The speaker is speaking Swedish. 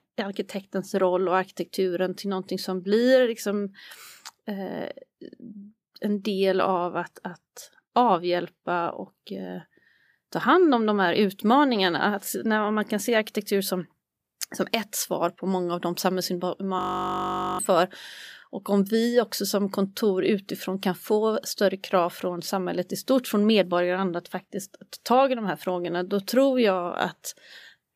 arkitektens roll och arkitekturen till någonting som blir liksom, eh, en del av att, att avhjälpa och eh, ta hand om de här utmaningarna. Om man kan se arkitektur som, som ett svar på många av de samhällsutmaningarna inför och om vi också som kontor utifrån kan få större krav från samhället i stort, från medborgarna och andra att faktiskt ta tag i de här frågorna, då tror jag att